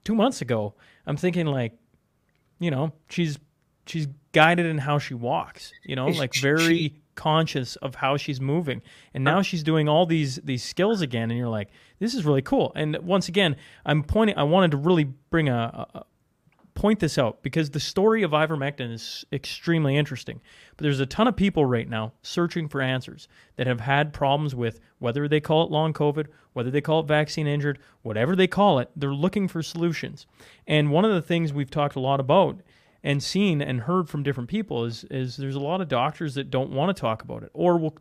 two months ago, I'm thinking like, you know, she's she's guided in how she walks. You know, like very. She- Conscious of how she's moving, and now she's doing all these these skills again, and you're like, this is really cool. And once again, I'm pointing. I wanted to really bring a, a, a point this out because the story of ivermectin is extremely interesting. But there's a ton of people right now searching for answers that have had problems with whether they call it long COVID, whether they call it vaccine injured, whatever they call it. They're looking for solutions, and one of the things we've talked a lot about. And seen and heard from different people is—is is there's a lot of doctors that don't want to talk about it, or will